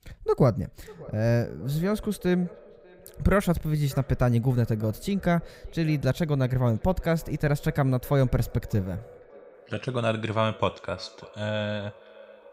Dokładnie. E, w związku z tym. Proszę odpowiedzieć na pytanie główne tego odcinka, czyli dlaczego nagrywamy podcast, i teraz czekam na Twoją perspektywę. Dlaczego nagrywamy podcast? Eee,